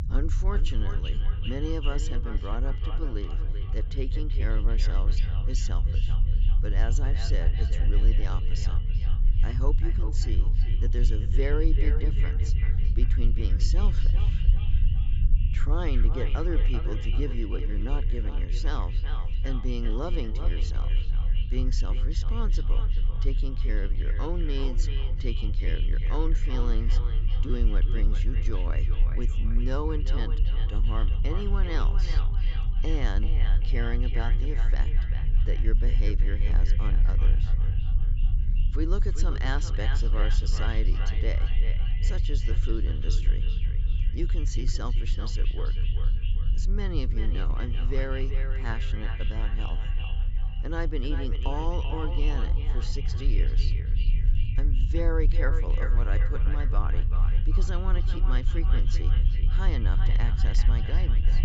Unfortunately, many of us have been brought up to believe that taking care of ourselves is selfish. But as I've said, it's really the opposite. I hope you can see that there's a very big difference between being selfish. Trying to get other people to give you what you're not giving yourself and being loving to yourself, being self responsible, taking care of your own needs, taking care of your own feelings, doing what brings you joy with no intent to harm anyone else, and caring about the effect that your behavior has on others. If we look at some aspects of our society today, such as the food industry, you can see selfishness at work. As many of you know, I'm very passionate about health, and I've been eating all organic for 60 years. I'm very careful of what I put in my body because I want to keep my frequency high enough to access my guidance,